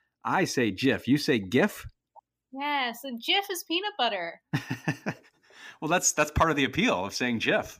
I say gif. You say GIF. Yeah. So gif is peanut butter. well, that's that's part of the appeal of saying gif